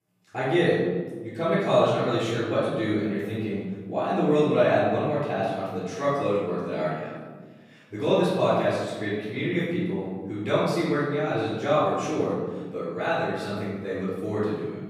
I get it. You come to college not really sure what to do, and you're thinking, why in the world would I add one more task onto the truckload of work that I already have? The goal of this podcast is to create a community of people who don't see working out as a job or chore, but rather something that they look forward to doing.